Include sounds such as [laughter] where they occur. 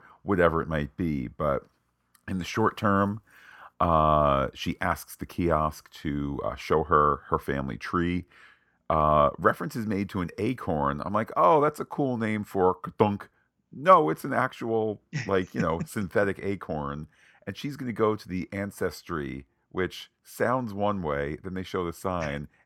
Whatever it might be. But in the short term, uh, she asks the kiosk to uh, show her her family tree. Uh, Reference is made to an acorn. I'm like, oh, that's a cool name for kdunk. No, it's an actual, like, you know, [laughs] synthetic acorn. And she's going to go to the ancestry, which sounds one way. Then they show the sign